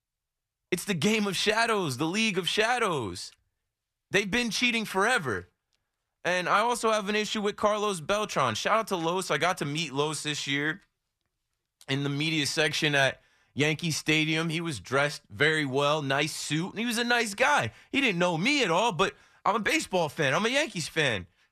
It's the game of shadows, the league of shadows they've been cheating forever and i also have an issue with carlos beltran shout out to los i got to meet los this year in the media section at yankee stadium he was dressed very well nice suit and he was a nice guy he didn't know me at all but i'm a baseball fan i'm a yankees fan